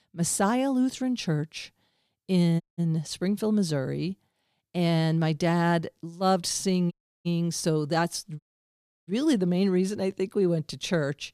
Messiah Lutheran Church in Springfield, Missouri. And my dad loved singing. So that's really the main reason I think we went to church.